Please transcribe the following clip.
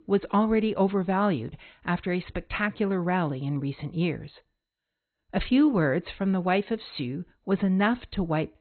was already overvalued after a spectacular rally in recent years. A few words from the wife of Su was enough to wipe